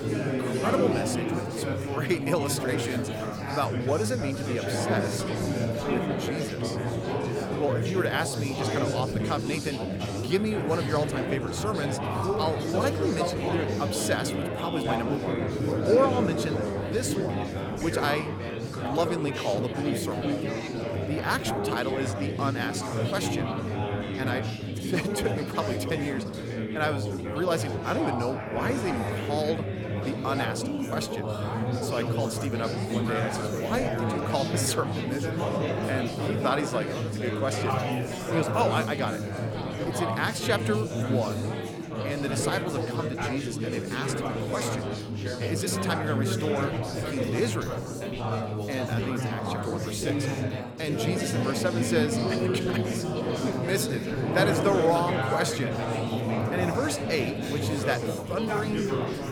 incredible message with some great illustrations about what does it mean to be obsessed with Jesus. Well, if you were to ask me just kind of off the cuff, Nathan, give me one of your all time favorite sermons, I'll likely mention either Obsessed, which probably is my number one, or I'll mention this one, which I lovingly call the Blue Sermon. The actual title is The Unasked Question. And I it took me probably 10 years and I was realizing, I don't even know why is it even called the unasked question. And so I called Stephen up one day and I says, why did you call this sermon this? And he thought he's like, oh, that's a good question. And he goes, oh, I, I got it. It's in Acts chapter one and the disciples have come to Jesus and they've asked him a question. Is this the time you're going to restore the kingdom to Israel? And I think it's Acts chapter one, verse six. And Jesus in verse 7 says, Guys, you've missed it. That is the wrong question. And in verse 8, which is that thundering